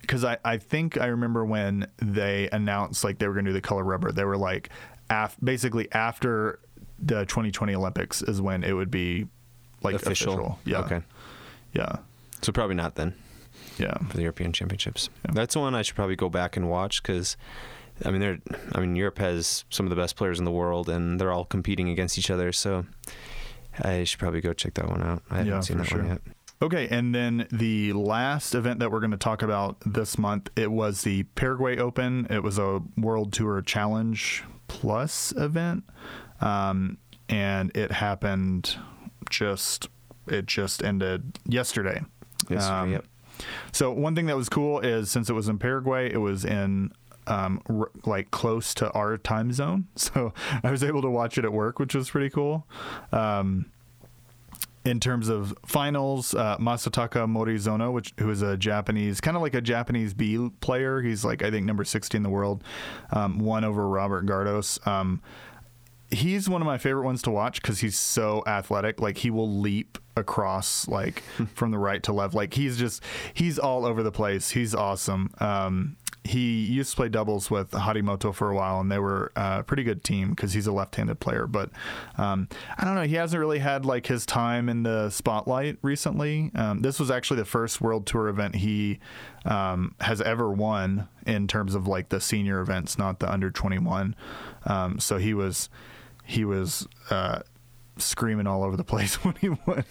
cuz I I think I remember when they announced like they were going to do the color rubber they were like af- basically after the 2020 Olympics is when it would be like official. official. Yeah. Okay. Yeah, so probably not then. Yeah, for the European Championships. Yeah. That's the one I should probably go back and watch because, I mean, they I mean Europe has some of the best players in the world, and they're all competing against each other. So, I should probably go check that one out. I yeah, haven't seen that sure. one yet. Okay, and then the last event that we're going to talk about this month it was the Paraguay Open. It was a World Tour Challenge Plus event, um, and it happened just. It just ended yesterday. yesterday um, yep. So, one thing that was cool is since it was in Paraguay, it was in um, r- like close to our time zone. So, I was able to watch it at work, which was pretty cool. Um, in terms of finals, uh, Masataka Morizono, which, who is a Japanese, kind of like a Japanese B player, he's like, I think, number 60 in the world, um, won over Robert Gardos. Um, he's one of my favorite ones to watch because he's so athletic. Like, he will leap. Across, like from the right to left. Like, he's just, he's all over the place. He's awesome. Um, he used to play doubles with Harimoto for a while, and they were a uh, pretty good team because he's a left handed player. But um, I don't know. He hasn't really had like his time in the spotlight recently. Um, this was actually the first World Tour event he um, has ever won in terms of like the senior events, not the under 21. Um, so he was, he was, uh, Screaming all over the place when he won,